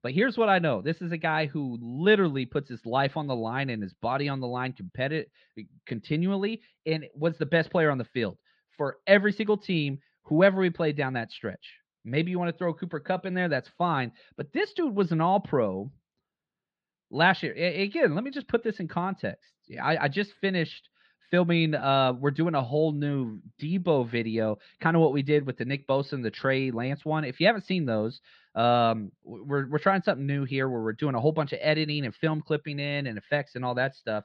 But here's what I know. This is a guy who literally puts his life on the line and his body on the line competitive continually and was the best player on the field for every single team whoever we played down that stretch. Maybe you want to throw Cooper Cup in there, that's fine. But this dude was an all-pro last year again let me just put this in context I, I just finished filming uh we're doing a whole new debo video kind of what we did with the nick boson the trey lance one if you haven't seen those um we're, we're trying something new here where we're doing a whole bunch of editing and film clipping in and effects and all that stuff